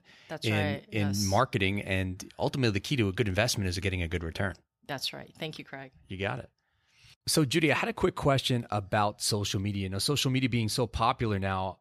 that's in, right. in yes. marketing and ultimately the key to a good investment is getting a good return that's right thank you craig you got it so judy i had a quick question about social media now social media being so popular now